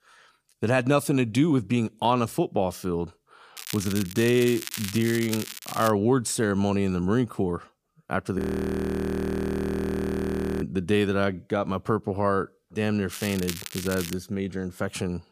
that had nothing to do with being on a football field was the day during our awards ceremony in the marine corps after the the day that i got my purple heart damn near fainted because i had this major infection